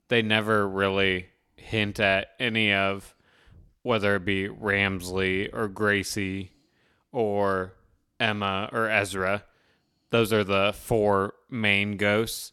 they never really hint at any of whether it be Ramsley or Gracie or Emma or Ezra those are the four main ghosts